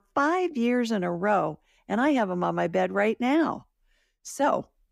five years in a row, and I have them on my bed right now. So